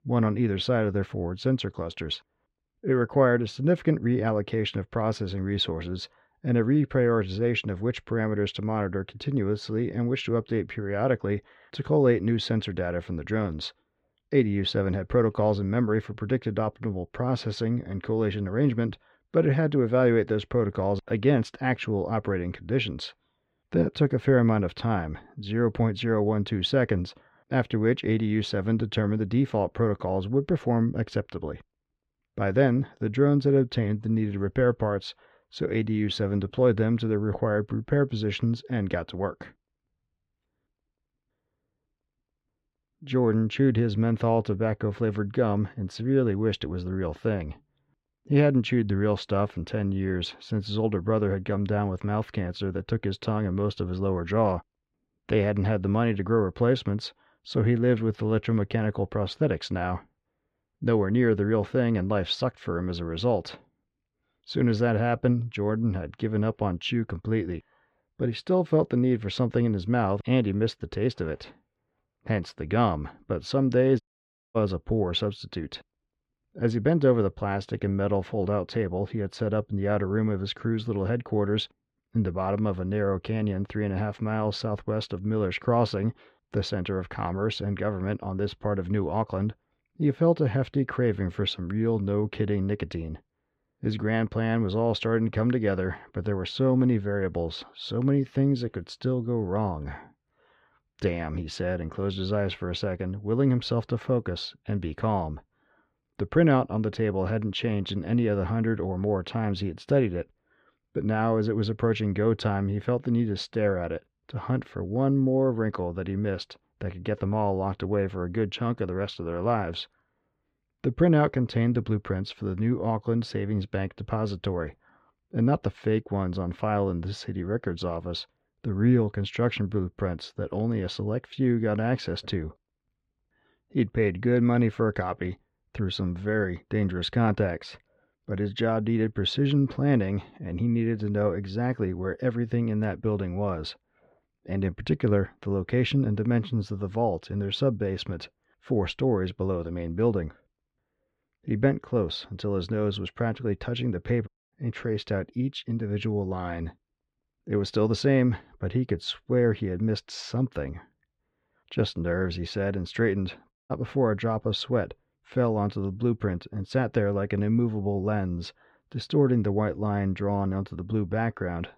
one on either side of their forward sensor clusters. It required a significant reallocation of processing resources. And a reprioritization of which parameters to monitor continuously and which to update periodically to collate new sensor data from the drones. ADU 7 had protocols in memory for predicted optimal processing and collation arrangement, but it had to evaluate those protocols against actual operating conditions. That took a fair amount of time, 0.012 seconds, after which ADU 7 determined the default protocols would perform acceptably. By then, the drones had obtained the needed repair parts. So, ADU 7 deployed them to the required repair positions and got to work. Jordan chewed his menthol tobacco flavored gum and severely wished it was the real thing. He hadn't chewed the real stuff in ten years since his older brother had come down with mouth cancer that took his tongue and most of his lower jaw. They hadn't had the money to grow replacements, so he lived with electromechanical prosthetics now. Nowhere near the real thing, and life sucked for him as a result. Soon as that happened, Jordan had given up on chew completely, but he still felt the need for something in his mouth, and he missed the taste of it. Hence the gum, but some days was a poor substitute. As he bent over the plastic and metal fold out table he had set up in the outer room of his crew's little headquarters, in the bottom of a narrow canyon three and a half miles southwest of Miller's Crossing, the center of commerce and government on this part of New Auckland, he felt a hefty craving for some real no kidding nicotine. His grand plan was all starting to come together, but there were so many variables, so many things that could still go wrong. Damn, he said, and closed his eyes for a second, willing himself to focus and be calm. The printout on the table hadn't changed in any of the hundred or more times he had studied it, but now as it was approaching go time he felt the need to stare at it, to hunt for one more wrinkle that he missed that could get them all locked away for a good chunk of the rest of their lives. The printout contained the blueprints for the New Auckland Savings Bank Depository, and not the fake ones on file in the city records office, the real construction blueprints that only a select few got access to. He'd paid good money for a copy, through some very dangerous contacts, but his job needed precision planning and he needed to know exactly where everything in that building was, and in particular the location and dimensions of the vault in their sub basement, four stories below the main building. He bent close until his nose was practically touching the paper and traced out each individual line. It was still the same, but he could swear he had missed something. Just nerves, he said and straightened, but not before a drop of sweat fell onto the blueprint and sat there like an immovable lens, distorting the white line drawn onto the blue background